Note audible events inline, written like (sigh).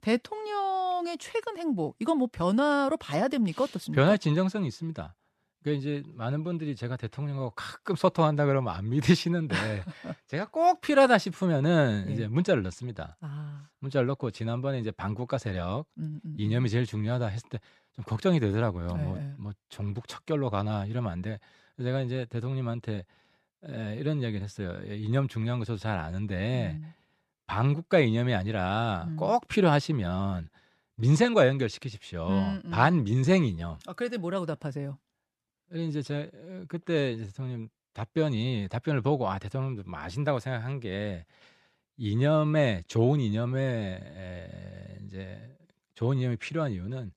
대통령의 최근 행보. 이건 뭐 변화로 봐야 됩니까? 어떻습니까? 변화 진정성이 있습니다. 이제 많은 분들이 제가 대통령하고 가끔 소통한다 그러면 안 믿으시는데 (laughs) 제가 꼭 필요하다 싶으면은 이제 예. 문자를 넣습니다. 아. 문자를 넣고 지난번에 이제 반국가 세력 음, 음, 이념이 음. 제일 중요하다 했을 때좀 걱정이 되더라고요. 뭐정북 뭐 척결로 가나 이러면 안 돼. 제가 이제 대통령한테 에, 이런 이야기를 했어요. 이념 중요한 거 저도 잘 아는데 음. 반국가 이념이 아니라 음. 꼭 필요하시면 민생과 연결시키십시오. 음, 음. 반민생 이념. 아 그래도 뭐라고 답하세요? 이제 그때 이제 대통령 답변이 답변을 보고 아 대통령도 마신다고 뭐 생각한 게이념에 좋은 이념에 에, 이제 좋은 이념이 필요한 이유는